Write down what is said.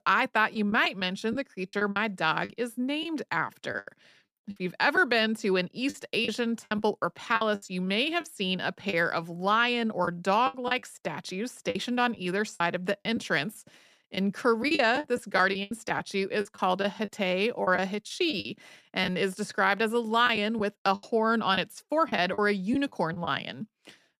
I thought you might mention the creature my dog is named after." If you've ever been to an East Asian temple or palace, you may have seen a pair of lion or dog-like statues stationed on either side of the entrance. In Korea, this guardian statue is called a haetae or a hitchi, and is described as a lion with a horn on its forehead or a unicorn lion.